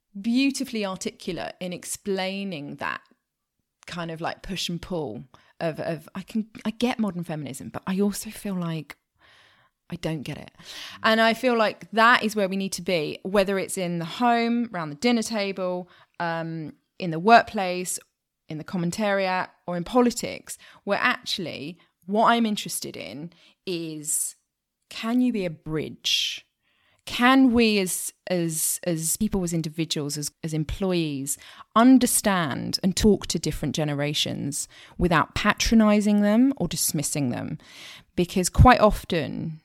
beautifully articulate in explaining that kind of like push and pull of, of i can i get modern feminism but i also feel like i don't get it and i feel like that is where we need to be whether it's in the home around the dinner table um in the workplace, in the commentariat, or in politics, where actually what I'm interested in is can you be a bridge? Can we, as, as, as people, as individuals, as, as employees, understand and talk to different generations without patronizing them or dismissing them? Because quite often,